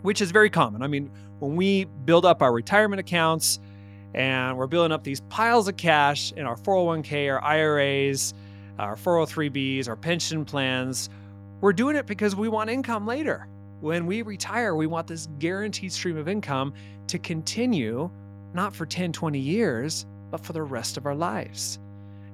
which is very common. I mean, when we build up our retirement accounts and we're building up these piles of cash in our 401k, our IRAs, our 403bs, our pension plans, we're doing it because we want income later. When we retire, we want this guaranteed stream of income to continue, not for 10, 20 years, but for the rest of our lives